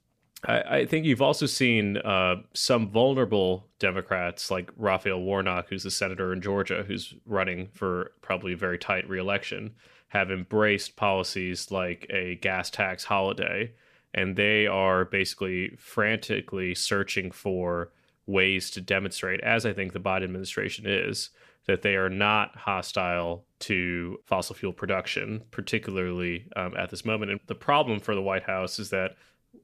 I think you've also seen uh, some vulnerable Democrats like Raphael Warnock, who's the Senator in Georgia who's running for probably a very tight reelection, have embraced policies like a gas tax holiday. and they are basically frantically searching for ways to demonstrate, as I think the Biden administration is, that they are not hostile to fossil fuel production, particularly um, at this moment. And the problem for the White House is that,